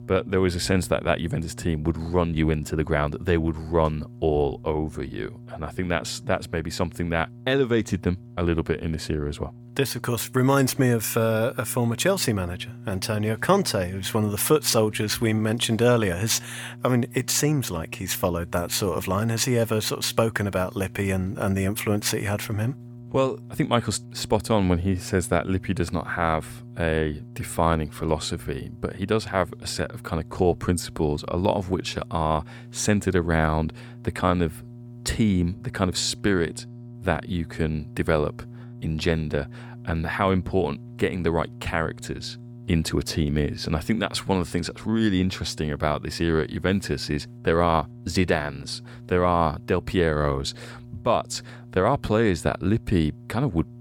but there was a sense that that Juventus team would run you into the ground that they would run all over you and I think that's that's maybe something that elevated them a little bit in this era as well this, of course, reminds me of uh, a former Chelsea manager, Antonio Conte, who's one of the foot soldiers we mentioned earlier. He's, I mean, it seems like he's followed that sort of line. Has he ever sort of spoken about Lippi and, and the influence that he had from him? Well, I think Michael's spot on when he says that Lippi does not have a defining philosophy, but he does have a set of kind of core principles, a lot of which are centered around the kind of team, the kind of spirit that you can develop. In gender and how important getting the right characters into a team is, and I think that's one of the things that's really interesting about this era at Juventus is there are Zidans, there are Del Pieros, but there are players that Lippi kind of would